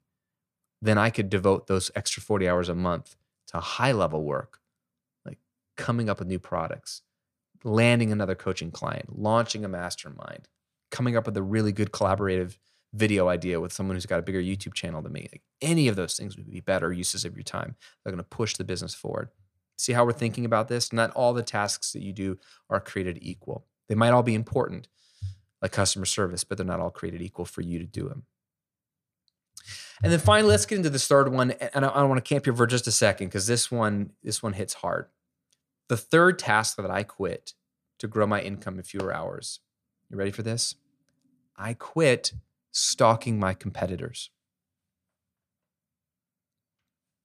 then I could devote those extra 40 hours a month to high level work, like coming up with new products, landing another coaching client, launching a mastermind, coming up with a really good collaborative video idea with someone who's got a bigger YouTube channel than me. Like any of those things would be better uses of your time. They're gonna push the business forward. See how we're thinking about this? Not all the tasks that you do are created equal they might all be important like customer service but they're not all created equal for you to do them and then finally let's get into the third one and i, I want to camp here for just a second because this one this one hits hard the third task that i quit to grow my income in fewer hours you ready for this i quit stalking my competitors